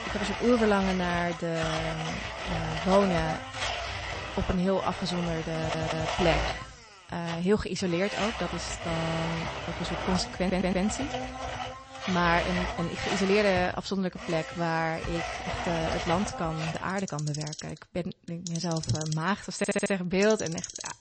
Ik heb een soort oerverlangen naar de uh, wonen op een heel afgezonderde plek... Uh, heel geïsoleerd ook, dat is dan ook een soort consequentie. Maar een, een geïsoleerde afzonderlijke plek waar ik echt uh, het land kan, de aarde kan bewerken, ik ben mezelf uh, maagd of zeg beeld en echt